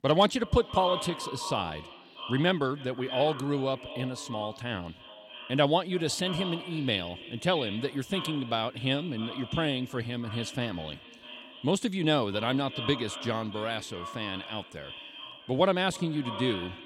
But I want you to put politics aside. Remember that we all grew up in a small town. And I want you to send him an email and tell him that you're thinking about him and that you're praying for him and his family. Most of you know that I'm not the biggest John Barrasso fan out there. But what I'm asking you to do